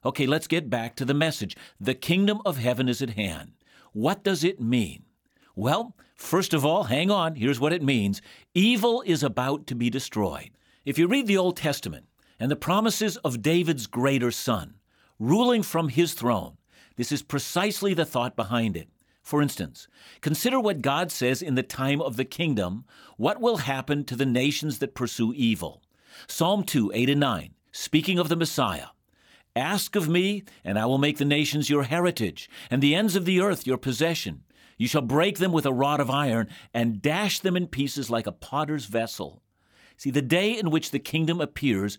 Okay, let's get back to the message The kingdom of heaven is at hand. What does it mean? Well, first of all, hang on, here's what it means evil is about to be destroyed. If you read the Old Testament and the promises of David's greater son, ruling from his throne, this is precisely the thought behind it. For instance, consider what God says in the time of the kingdom, what will happen to the nations that pursue evil. Psalm 2, 8 and 9, speaking of the Messiah Ask of me, and I will make the nations your heritage, and the ends of the earth your possession. You shall break them with a rod of iron and dash them in pieces like a potter's vessel. See, the day in which the kingdom appears